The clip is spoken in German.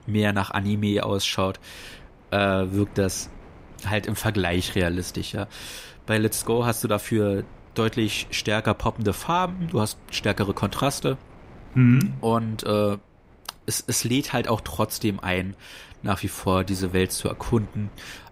mehr nach Anime ausschaut, äh, wirkt das halt im Vergleich realistischer. Ja? Bei Let's Go hast du dafür deutlich stärker poppende Farben, du hast stärkere Kontraste hm. und. Äh, es, es lädt halt auch trotzdem ein, nach wie vor diese Welt zu erkunden,